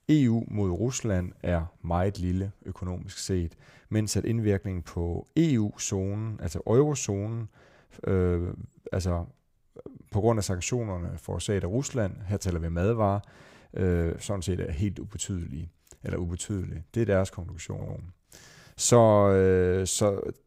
EU mod Rusland er meget lille økonomisk set, mens at indvirkningen på EU-zonen, altså eurozonen, øh, altså på grund af sanktionerne for USA og Rusland, her taler vi madvarer, øh, sådan set er helt ubetydelige, eller ubetydelige. Det er deres konklusion. Så, øh, så